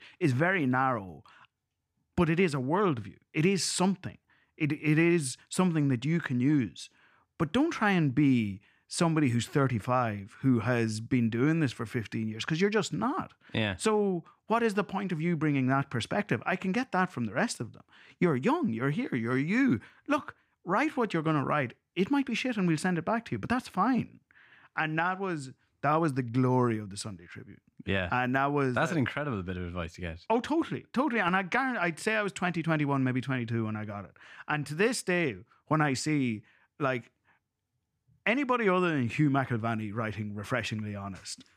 is very narrow, but it is a worldview. It is something. It, it is something that you can use. But don't try and be Somebody who's 35 who has been doing this for 15 years because you're just not. Yeah. So what is the point of you bringing that perspective? I can get that from the rest of them. You're young. You're here. You're you. Look, write what you're going to write. It might be shit, and we'll send it back to you. But that's fine. And that was that was the glory of the Sunday tribute. Yeah. And that was that's uh, an incredible bit of advice to get. Oh, totally, totally. And I guarantee, I'd say I was 20, 21, maybe 22 when I got it. And to this day, when I see like. Anybody other than Hugh McIlvany writing refreshingly honest